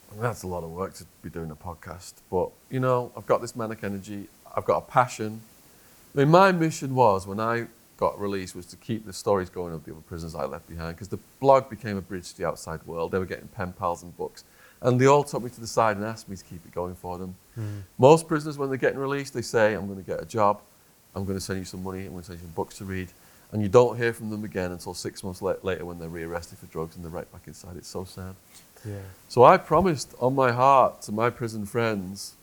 that's a lot of work to be doing a podcast but you know i've got this manic energy i've got a passion i mean my mission was when i got released was to keep the stories going of the other prisoners i left behind because the blog became a bridge to the outside world they were getting pen pals and books and they all took me to the side and asked me to keep it going for them. Mm. Most prisoners, when they're getting released, they say, "I'm going to get a job, I'm going to send you some money, I'm going to send you some books to read." And you don't hear from them again until six months le- later when they're rearrested for drugs and they're right back inside. It's so sad. Yeah. So I promised on my heart to my prison friends,